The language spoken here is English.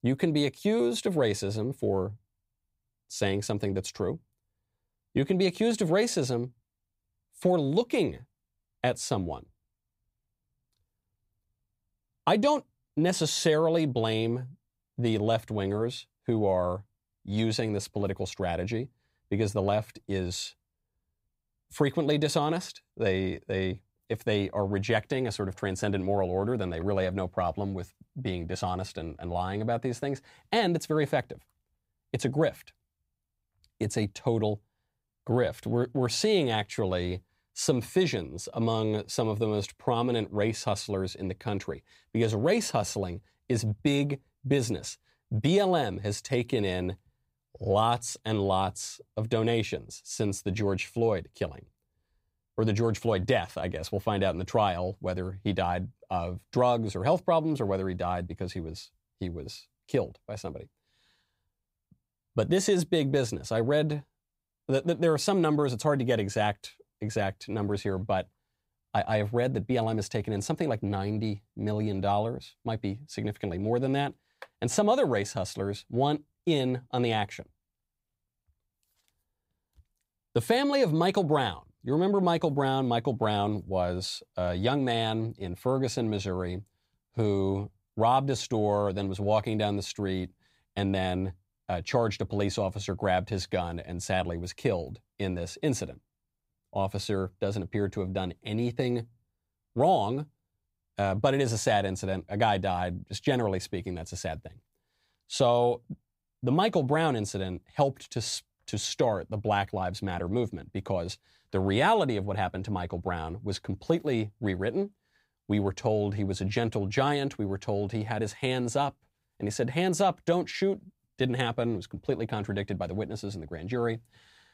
You can be accused of racism for saying something that's true. You can be accused of racism. For looking at someone, I don't necessarily blame the left wingers who are using this political strategy because the left is frequently dishonest. They, they If they are rejecting a sort of transcendent moral order, then they really have no problem with being dishonest and, and lying about these things. And it's very effective. It's a grift. It's a total grift. We're, we're seeing actually some fissions among some of the most prominent race hustlers in the country because race hustling is big business blm has taken in lots and lots of donations since the george floyd killing or the george floyd death i guess we'll find out in the trial whether he died of drugs or health problems or whether he died because he was he was killed by somebody but this is big business i read that, that there are some numbers it's hard to get exact Exact numbers here, but I, I have read that BLM has taken in something like $90 million, might be significantly more than that. And some other race hustlers want in on the action. The family of Michael Brown. You remember Michael Brown? Michael Brown was a young man in Ferguson, Missouri, who robbed a store, then was walking down the street, and then uh, charged a police officer, grabbed his gun, and sadly was killed in this incident. Officer doesn't appear to have done anything wrong, uh, but it is a sad incident. A guy died. Just generally speaking, that's a sad thing. So the Michael Brown incident helped to, to start the Black Lives Matter movement because the reality of what happened to Michael Brown was completely rewritten. We were told he was a gentle giant. We were told he had his hands up, and he said, Hands up, don't shoot. Didn't happen. It was completely contradicted by the witnesses and the grand jury.